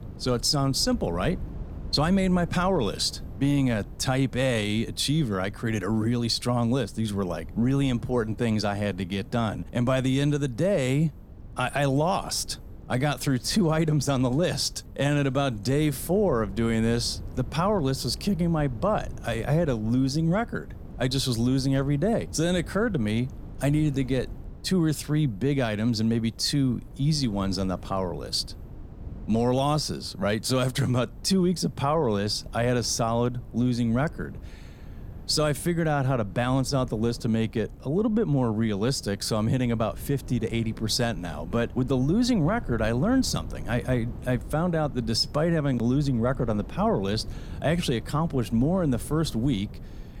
so it sounds simple right so i made my power list being a type a achiever i created a really strong list these were like really important things i had to get done and by the end of the day i, I lost I got through two items on the list. And at about day four of doing this, the power list was kicking my butt. I, I had a losing record. I just was losing every day. So then it occurred to me I needed to get two or three big items and maybe two easy ones on the power list. More losses, right? So after about two weeks of power list, I had a solid losing record. So I figured out how to balance out the list to make it a little bit more realistic. So I'm hitting about 50 to 80% now. But with the losing record, I learned something. I, I, I found out that despite having a losing record on the power list, I actually accomplished more in the first week